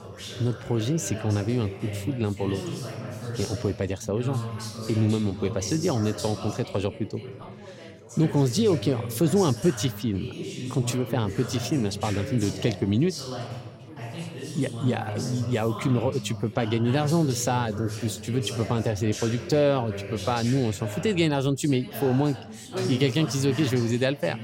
Notre projet, c'est qu'on avait eu un coup de foudre l'un pour l'autre. Mmh. Mais on pouvait pas dire ça aux gens. Et nous-mêmes, on pouvait pas se le dire. On venait de se rencontrer trois jours plus tôt. Donc, on se dit, OK, faisons un petit film. Quand tu veux faire un petit film, là, je parle d'un film de quelques minutes. Il y a, y a, y a, aucune, tu peux pas gagner d'argent de ça. Donc, si tu veux, tu peux pas intéresser les producteurs. Tu peux pas, nous, on s'en foutait de gagner l'argent dessus. Mais il faut au moins qu'il y ait oui. quelqu'un qui dise, OK, je vais vous aider à le faire.